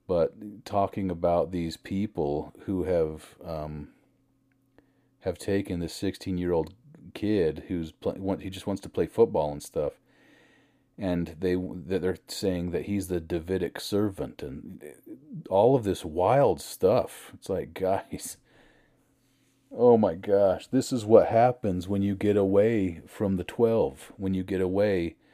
But talking about these people who have um, have taken this sixteen-year-old kid, who's play- he just wants to play football and stuff. And they they're saying that he's the Davidic servant, and all of this wild stuff. It's like, guys, oh my gosh, this is what happens when you get away from the twelve, when you get away